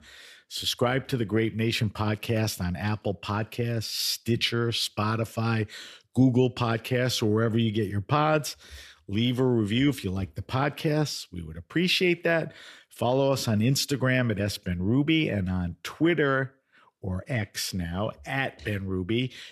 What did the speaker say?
Subscribe to the Grape Nation podcast on Apple Podcasts, Stitcher, Spotify, Google Podcasts, or wherever you get your pods. Leave a review if you like the podcast. We would appreciate that. Follow us on Instagram at SBenRuby and on Twitter or X now at BenRuby.